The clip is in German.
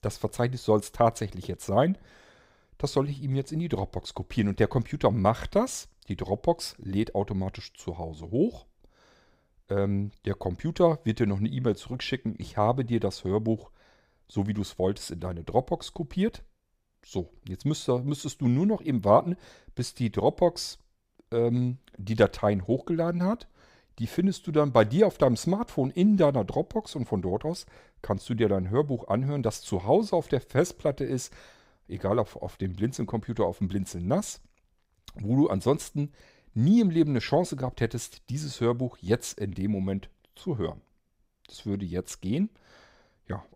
Das Verzeichnis soll es tatsächlich jetzt sein. Das soll ich ihm jetzt in die Dropbox kopieren. Und der Computer macht das. Die Dropbox lädt automatisch zu Hause hoch. Ähm, der Computer wird dir noch eine E-Mail zurückschicken. Ich habe dir das Hörbuch, so wie du es wolltest, in deine Dropbox kopiert. So, jetzt müsstest du nur noch eben warten, bis die Dropbox ähm, die Dateien hochgeladen hat die findest du dann bei dir auf deinem Smartphone in deiner Dropbox und von dort aus kannst du dir dein Hörbuch anhören, das zu Hause auf der Festplatte ist, egal ob auf dem Blinzeln-Computer, auf dem Blinzeln nass, wo du ansonsten nie im Leben eine Chance gehabt hättest, dieses Hörbuch jetzt in dem Moment zu hören. Das würde jetzt gehen, ja,